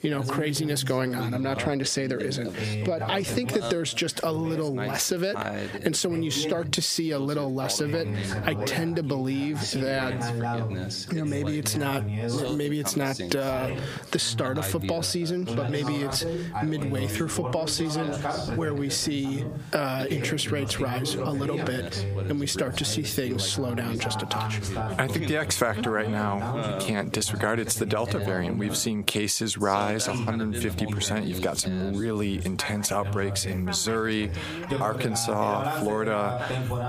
you know craziness going on i 'm not trying to say there isn't but I think that there 's just a little less of it, and so when you start to see a little less of it, I tend to believe that you know maybe it 's not Maybe it's not uh, the start of football season, but maybe it's midway through football season where we see uh, interest rates rise a little bit and we start to see things slow down just a touch. I think the X factor right now, we can't disregard it's the Delta variant. We've seen cases rise 150%. You've got some really intense outbreaks in Missouri, Arkansas, Florida.